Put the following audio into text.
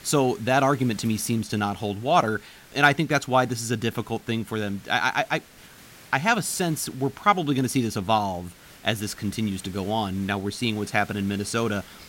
So that argument to me seems to not hold water. And I think that's why this is a difficult thing for them. I, I, I have a sense we're probably going to see this evolve as this continues to go on. Now we're seeing what's happened in Minnesota.